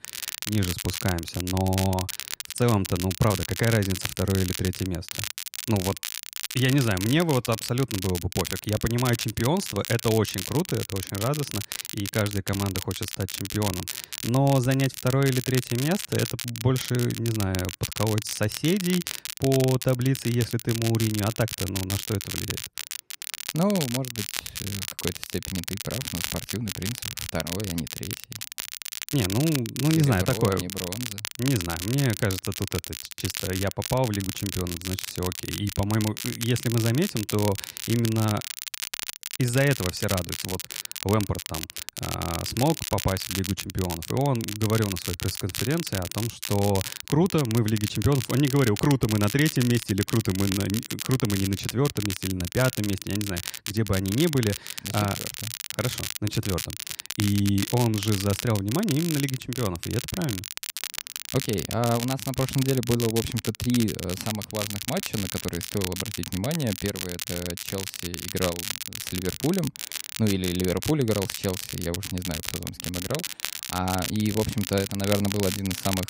ниже спускаемся. Но в целом-то, ну, правда, какая разница, второе или третье место? Ну, вот. Я не знаю, мне вот абсолютно было бы пофиг. Я понимаю чемпионство, это очень круто, это очень радостно, и каждая команда хочет стать чемпионом. Но занять второе или третье место, это больше, не знаю, подколоть соседей по таблице, если ты Мауринью, а так-то, ну, на что это влияет? Ну, может быть, в какой-то степени ты прав, но спортивный принцип второй, а не третий. Не, ну, ну не Фили знаю, бро, такое... Не знаю, мне кажется, тут это чисто я попал в Лигу Чемпионов, значит, все окей. И, по-моему, если мы заметим, то именно из-за этого все радуются. Вот Лэмпорт там а, смог попасть в Лигу Чемпионов, и он говорил на своей пресс-конференции о том, что круто, мы в Лиге Чемпионов. Он не говорил, круто мы на третьем месте, или круто мы, на, круто мы не на четвертом месте, или на пятом месте, я не знаю, где бы они ни были. На четвертом. А... Хорошо, на четвертом. И он же заострял внимание именно Лиги Чемпионов, и это правильно. Окей, а у нас на прошлой неделе было, в общем-то, три самых важных матча, на которые стоило обратить внимание. Первый — это Челси играл с Ливерпулем. Ну, или Ливерпуль играл с Челси, я уж не знаю, кто там с кем играл. А, и, в общем-то, это, наверное, был один из